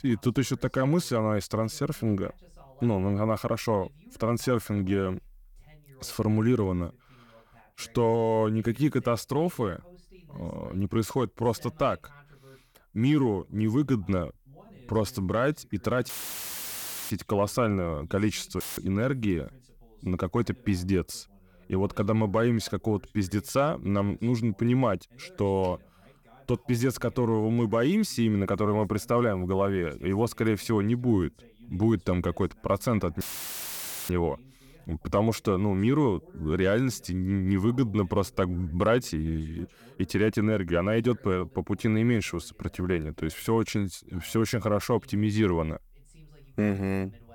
и тут еще такая мысль, она из транссерфинга. ну, она хорошо в транссерфинге сформулировано, что никакие катастрофы э, не происходят просто так. Миру невыгодно просто брать и тратить колоссальное количество энергии на какой-то пиздец. И вот когда мы боимся какого-то пиздеца, нам нужно понимать, что тот пиздец, которого мы боимся, именно который мы представляем в голове, его, скорее всего, не будет. Будет там какой-то процент от него. Потому что, ну, миру реальности невыгодно просто так брать и, и терять энергию. Она идет по, по пути наименьшего сопротивления. То есть все очень, все очень хорошо оптимизировано. Вот. И то,